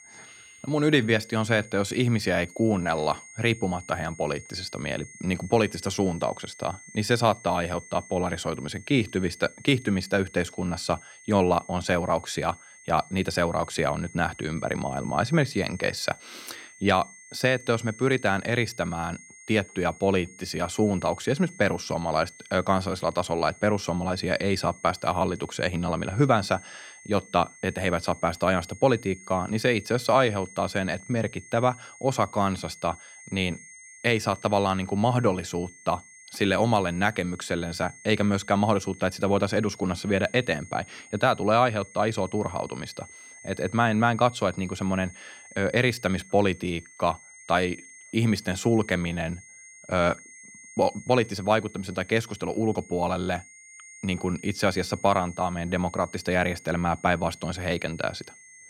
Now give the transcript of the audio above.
No mun ydinviesti on se, että jos ihmisiä ei kuunnella riippumatta heidän poliittisesta, mieli, niin kuin poliittisesta suuntauksesta, niin se saattaa aiheuttaa polarisoitumisen kiihtymistä yhteiskunnassa, jolla on seurauksia. Ja niitä seurauksia on nyt nähty ympäri maailmaa, esimerkiksi Jenkeissä. Ja se, että jos me pyritään eristämään tiettyjä poliittisia suuntauksia, esimerkiksi perussuomalaiset kansallisella tasolla, että perussuomalaisia ei saa päästä hallitukseen hinnalla millä hyvänsä, jotta että he eivät saa päästä ajasta politiikkaa, niin se itse asiassa aiheuttaa sen, että merkittävä osa kansasta niin ei saa tavallaan niin kuin mahdollisuutta sille omalle näkemyksellensä, eikä myöskään mahdollisuutta, että sitä voitaisiin eduskunnassa viedä eteenpäin. Ja tämä tulee aiheuttaa isoa turhautumista. Et, et mä, en, mä en katso, että niinku semmoinen eristämispolitiikka tai ihmisten sulkeminen poliittisen vaikuttamisen tai keskustelun ulkopuolelle – niin kuin itse asiassa parantaa meidän demokraattista järjestelmää – ja päinvastoin se heikentää sitä.